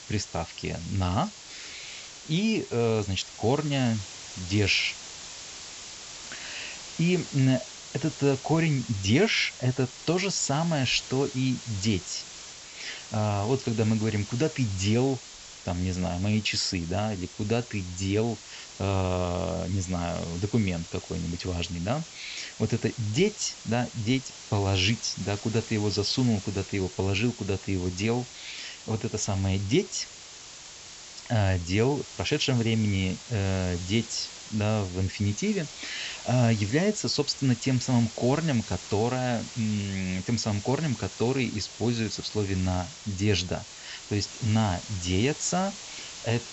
приставки «на» и, а, значит, корня «деж». И этот а, корень «деж» — это то же самое, что и «деть». А, вот когда мы говорим «куда ты дел?», там не знаю мои часы, да, или куда ты дел, э, не знаю, документ какой-нибудь важный, да. Вот это деть, да, деть положить, да, куда ты его засунул, куда ты его положил, куда ты его дел. Вот это самое деть э, дел в прошедшем времени э, деть. Да, в инфинитиве, является, собственно, тем самым, корнем, которая, тем самым корнем, который используется в слове «надежда». То есть «надеяться» —